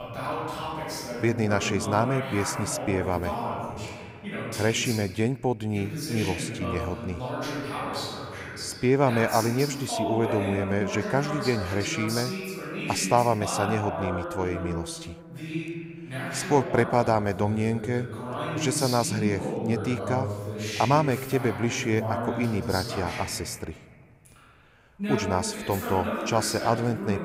V jednej našej známej piesni spievame Hrešíme deň po dni milosti nehodný. Spievame, ale nevždy si uvedomujeme, že každý deň hrešíme a stávame sa nehodnými Tvojej milosti. Skôr prepadáme do mienke, že sa nás hriech netýka a máme k Tebe bližšie ako iní bratia a sestry. Uč nás v tomto čase adventnej